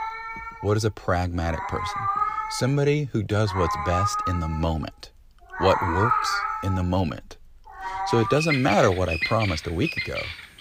What is a pragmatic person? Somebody who does what's best in the moment, what works in the moment so it doesn't matter what i promised a week ago